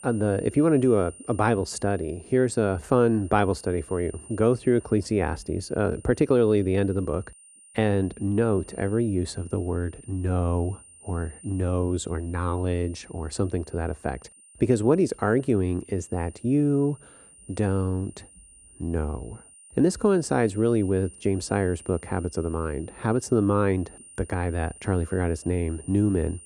the, if you want to do a, a Bible study, here's a fun Bible study for you. Go through Ecclesiastes, uh, particularly the end of the book, and note every use of the word know or knows or knowledge or something to that effect. Because what he's arguing is that you don't know. And this coincides really with James Sire's book, Habits of the Mind. Habits of the Mind, the guy that Charlie forgot his name, Newman